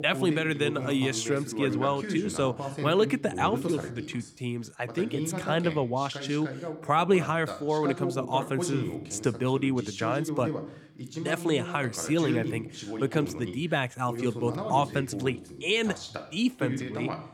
definitely better than a Yastrzemski as well too. So when I look at the outfield for the two teams, I think it's kind of a wash too. Probably higher floor when it comes to offensive stability. With the Giants, but definitely a higher ceiling, I think, when it comes to the D backs outfield, both offensively and defensively.